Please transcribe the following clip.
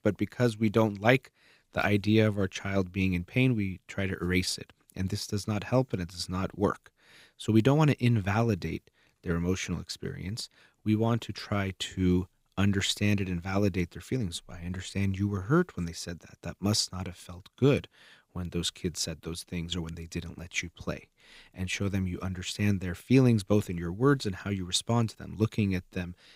But because we don't like the idea of our child being in pain, we try to erase it. And this does not help and it does not work. So we don't want to invalidate their emotional experience. We want to try to understand it and validate their feelings by understand you were hurt when they said that that must not have felt good when those kids said those things or when they didn't let you play and show them you understand their feelings both in your words and how you respond to them looking at them